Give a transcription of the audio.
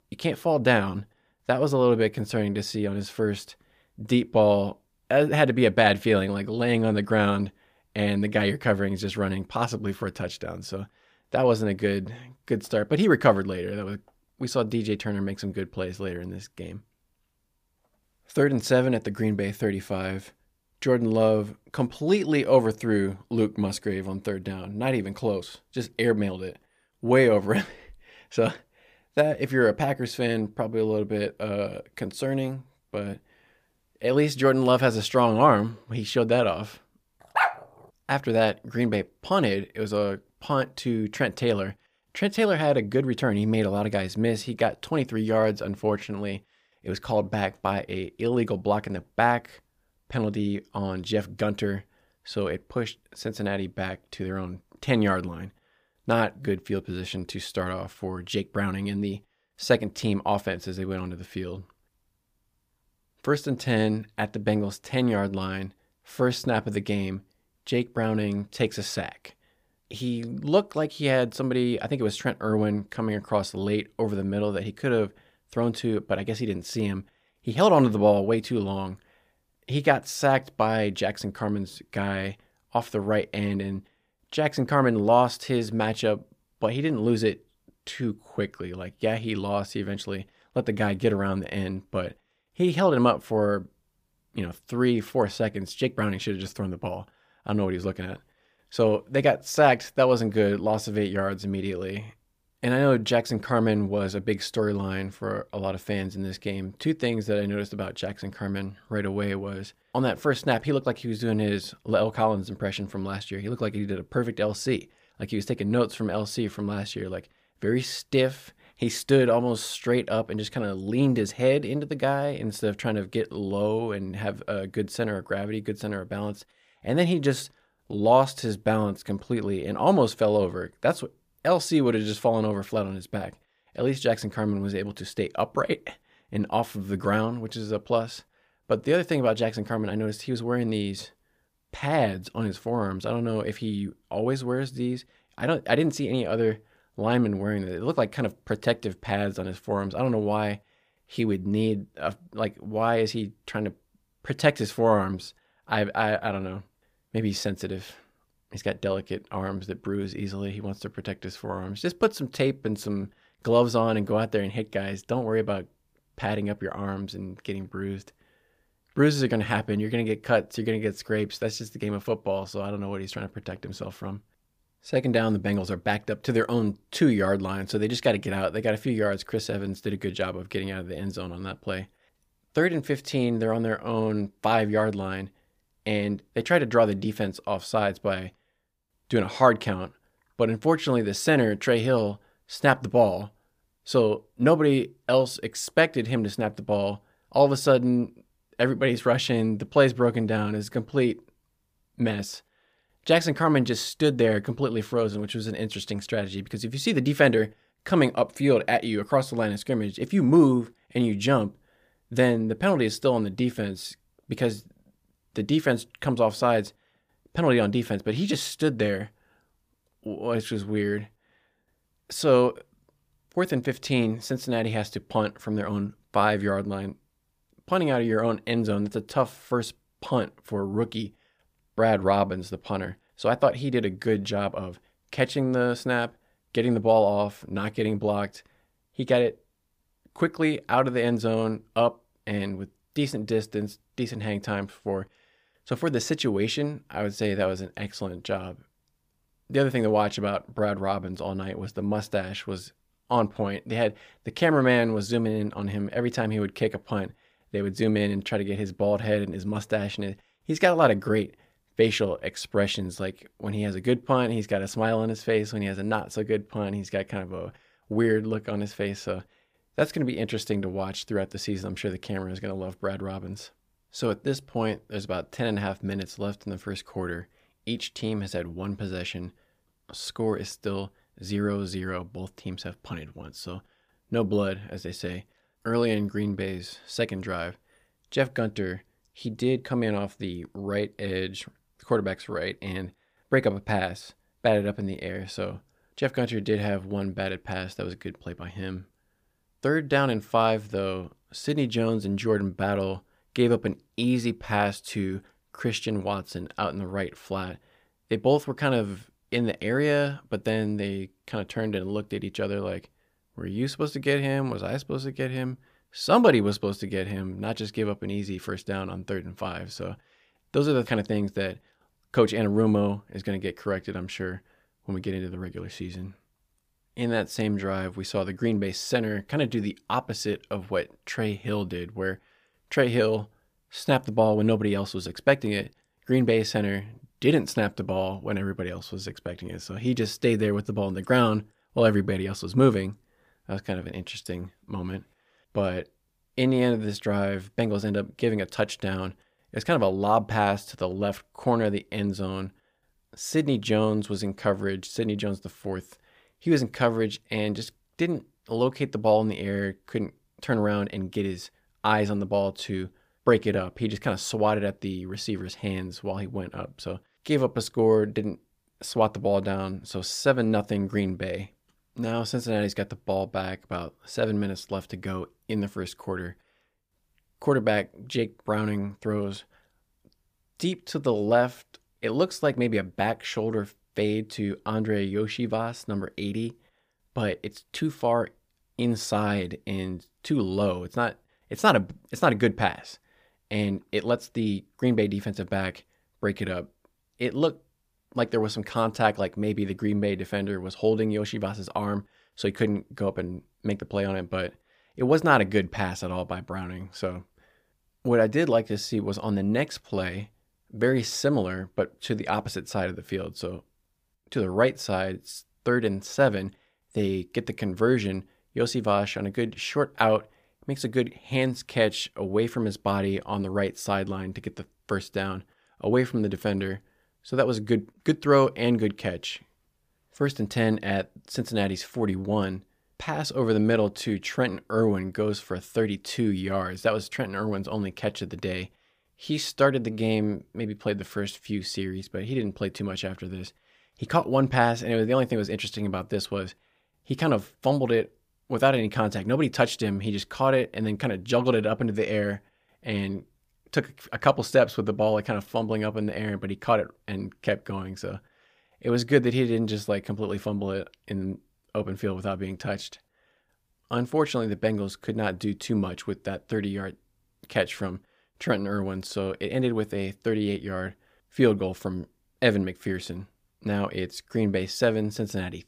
you can't fall down. That was a little bit concerning to see on his first deep ball. It had to be a bad feeling, like laying on the ground and the guy you're covering is just running, possibly for a touchdown. So that wasn't a good, good start. But he recovered later. That was, we saw DJ Turner make some good plays later in this game. Third and seven at the Green Bay thirty-five. Jordan Love completely overthrew Luke Musgrave on third down. Not even close. Just airmailed it way over him. so that, if you're a Packers fan, probably a little bit uh, concerning. But at least Jordan Love has a strong arm. He showed that off. After that, Green Bay punted. It was a punt to Trent Taylor. Trent Taylor had a good return. He made a lot of guys miss. He got 23 yards, unfortunately. It was called back by an illegal block in the back. Penalty on Jeff Gunter. So it pushed Cincinnati back to their own 10 yard line. Not good field position to start off for Jake Browning in the second team offense as they went onto the field. First and 10 at the Bengals' 10 yard line. First snap of the game, Jake Browning takes a sack. He looked like he had somebody, I think it was Trent Irwin, coming across late over the middle that he could have thrown to, but I guess he didn't see him. He held onto the ball way too long. He got sacked by Jackson Carmen's guy off the right end. And Jackson Carmen lost his matchup, but he didn't lose it too quickly. Like, yeah, he lost. He eventually let the guy get around the end, but he held him up for, you know, three, four seconds. Jake Browning should have just thrown the ball. I don't know what he was looking at. So they got sacked. That wasn't good. Loss of eight yards immediately. And I know Jackson Carmen was a big storyline for a lot of fans in this game. Two things that I noticed about Jackson Carmen right away was on that first snap, he looked like he was doing his L. L. Collins impression from last year. He looked like he did a perfect LC, like he was taking notes from LC from last year. Like very stiff, he stood almost straight up and just kind of leaned his head into the guy instead of trying to get low and have a good center of gravity, good center of balance. And then he just lost his balance completely and almost fell over. That's what. LC would have just fallen over flat on his back. At least Jackson Carmen was able to stay upright and off of the ground, which is a plus. But the other thing about Jackson Carmen I noticed he was wearing these pads on his forearms. I don't know if he always wears these. I don't I didn't see any other lineman wearing them. It looked like kind of protective pads on his forearms. I don't know why he would need a, like why is he trying to protect his forearms? I I I don't know. Maybe he's sensitive. He's got delicate arms that bruise easily. He wants to protect his forearms. Just put some tape and some gloves on and go out there and hit guys. Don't worry about padding up your arms and getting bruised. Bruises are going to happen. You're going to get cuts. You're going to get scrapes. That's just the game of football. So I don't know what he's trying to protect himself from. Second down, the Bengals are backed up to their own two yard line. So they just got to get out. They got a few yards. Chris Evans did a good job of getting out of the end zone on that play. Third and 15, they're on their own five yard line. And they try to draw the defense off sides by. Doing a hard count. But unfortunately, the center, Trey Hill, snapped the ball. So nobody else expected him to snap the ball. All of a sudden, everybody's rushing. The play's broken down. It's a complete mess. Jackson Carmen just stood there completely frozen, which was an interesting strategy because if you see the defender coming upfield at you across the line of scrimmage, if you move and you jump, then the penalty is still on the defense because the defense comes off sides penalty on defense but he just stood there which was weird so fourth and 15 cincinnati has to punt from their own five yard line punting out of your own end zone that's a tough first punt for rookie brad robbins the punter so i thought he did a good job of catching the snap getting the ball off not getting blocked he got it quickly out of the end zone up and with decent distance decent hang time for so for the situation, I would say that was an excellent job. The other thing to watch about Brad Robbins all night was the mustache was on point. They had the cameraman was zooming in on him every time he would kick a punt. They would zoom in and try to get his bald head and his mustache and it, he's got a lot of great facial expressions like when he has a good punt, he's got a smile on his face. When he has a not so good punt, he's got kind of a weird look on his face. So that's going to be interesting to watch throughout the season. I'm sure the camera is going to love Brad Robbins. So at this point, there's about 10 and a half minutes left in the first quarter. Each team has had one possession. Score is still 0 0. Both teams have punted once. So no blood, as they say. Early in Green Bay's second drive, Jeff Gunter, he did come in off the right edge, the quarterback's right, and break up a pass, batted up in the air. So Jeff Gunter did have one batted pass. That was a good play by him. Third down and five, though, Sidney Jones and Jordan Battle. Gave up an easy pass to Christian Watson out in the right flat. They both were kind of in the area, but then they kind of turned and looked at each other like, were you supposed to get him? Was I supposed to get him? Somebody was supposed to get him, not just give up an easy first down on third and five. So those are the kind of things that Coach Anarumo is going to get corrected, I'm sure, when we get into the regular season. In that same drive, we saw the Green Bay center kind of do the opposite of what Trey Hill did, where Trey Hill snapped the ball when nobody else was expecting it. Green Bay Center didn't snap the ball when everybody else was expecting it. So he just stayed there with the ball on the ground while everybody else was moving. That was kind of an interesting moment. But in the end of this drive, Bengals end up giving a touchdown. It was kind of a lob pass to the left corner of the end zone. Sidney Jones was in coverage, Sidney Jones, the fourth. He was in coverage and just didn't locate the ball in the air, couldn't turn around and get his. Eyes on the ball to break it up. He just kind of swatted at the receiver's hands while he went up. So gave up a score, didn't swat the ball down. So 7 0 Green Bay. Now Cincinnati's got the ball back, about seven minutes left to go in the first quarter. Quarterback Jake Browning throws deep to the left. It looks like maybe a back shoulder fade to Andre Yoshivas, number 80, but it's too far inside and too low. It's not. It's not a it's not a good pass, and it lets the Green Bay defensive back break it up. It looked like there was some contact, like maybe the Green Bay defender was holding vash's arm so he couldn't go up and make the play on it. But it was not a good pass at all by Browning. So, what I did like to see was on the next play, very similar but to the opposite side of the field. So, to the right side, it's third and seven, they get the conversion. vash on a good short out makes a good hands catch away from his body on the right sideline to get the first down away from the defender so that was a good, good throw and good catch first and 10 at cincinnati's 41 pass over the middle to trenton irwin goes for 32 yards that was trenton irwin's only catch of the day he started the game maybe played the first few series but he didn't play too much after this he caught one pass and it was the only thing that was interesting about this was he kind of fumbled it Without any contact. Nobody touched him. He just caught it and then kind of juggled it up into the air and took a couple steps with the ball, like kind of fumbling up in the air, but he caught it and kept going. So it was good that he didn't just like completely fumble it in open field without being touched. Unfortunately, the Bengals could not do too much with that 30 yard catch from Trenton Irwin. So it ended with a 38 yard field goal from Evan McPherson. Now it's Green Bay 7, Cincinnati